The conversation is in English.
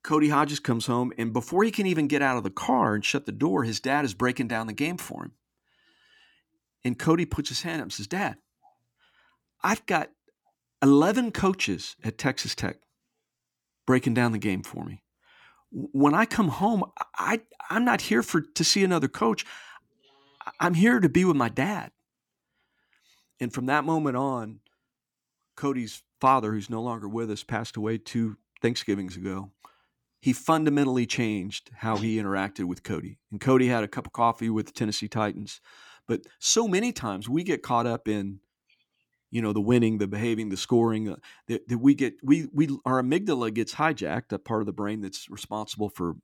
Cody Hodges comes home and before he can even get out of the car and shut the door, his dad is breaking down the game for him. And Cody puts his hand up and says dad, I've got 11 coaches at Texas Tech breaking down the game for me. When I come home, I, I'm not here for to see another coach. I'm here to be with my dad. And from that moment on, Cody's father, who's no longer with us, passed away two Thanksgivings ago. He fundamentally changed how he interacted with Cody and Cody had a cup of coffee with the Tennessee Titans. But so many times we get caught up in, you know, the winning, the behaving, the scoring that we get, we, we, our amygdala gets hijacked, a part of the brain that's responsible for